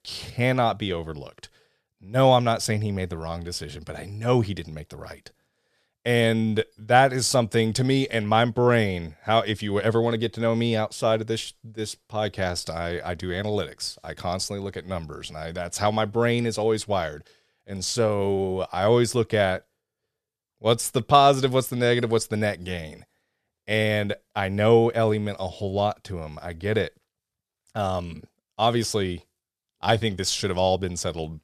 cannot be overlooked. No, I'm not saying he made the wrong decision, but I know he didn't make the right. And that is something to me and my brain, how if you ever want to get to know me outside of this this podcast, I, I do analytics. I constantly look at numbers and I that's how my brain is always wired. And so I always look at what's the positive, what's the negative, what's the net gain? and i know ellie meant a whole lot to him i get it um obviously i think this should have all been settled